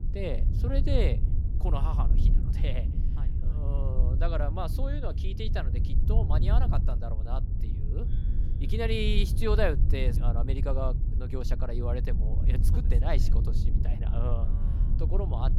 、はい、それで。この母のの母日なのではいはい、はいうん、だからまあそういうのは聞いていたのできっと間に合わなかったんだろうなっていういきなり必要だよってあのアメリカ側の業者から言われてもいや作ってないし今年みたいなところもあ